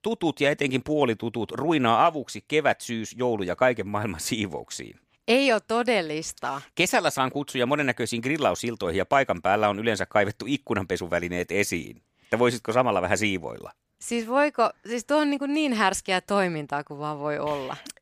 tutut ja etenkin puolitutut ruinaa avuksi kevät, syys, joulu ja kaiken maailman siivouksiin. Ei ole todellista. Kesällä saan kutsuja monennäköisiin grillausiltoihin ja paikan päällä on yleensä kaivettu ikkunanpesuvälineet esiin. Että voisitko samalla vähän siivoilla? Siis voiko, siis tuo on niin, niin härskiä toimintaa kuin vaan voi olla.